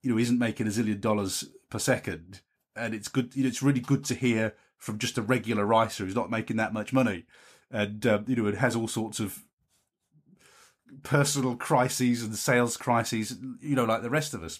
you know isn't making a zillion dollars per second and it's good you know, it's really good to hear from just a regular ricer who's not making that much money and um, you know it has all sorts of personal crises and sales crises you know like the rest of us